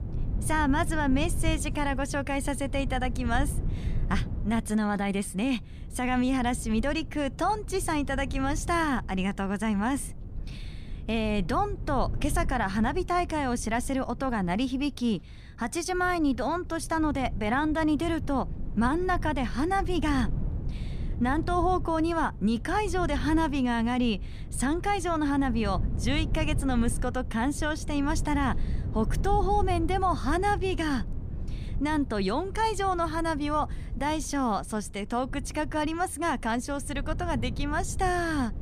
。さあ、まずはメッセージからご紹介させていただきます。あ、夏の話題ですね。相模原市緑区、トンチさんいただきました。ありがとうございます。えー、どんと、今朝から花火大会を知らせる音が鳴り響き、8時前にどんとしたのでベランダに出ると、真ん中で花火が。南東方向には2階上で花火が上がり、3階上の花火を11ヶ月の息子と干渉していましたら、北東方面でも花火が。なんと4階上の花火を大小、そして遠く近くありますが、干渉することができました